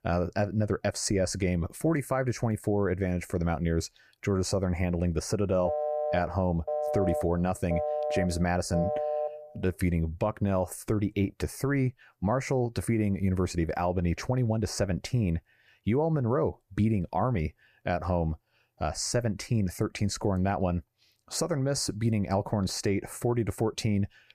Uh, another FCS game, 45 to 24, advantage for the Mountaineers. Georgia Southern handling the Citadel at home, 34 0. James Madison defeating Bucknell, 38 3. Marshall defeating University of Albany, 21 to 17. UL Monroe beating Army at home, 17 uh, 13 scoring that one. Southern Miss beating Alcorn State 40 14.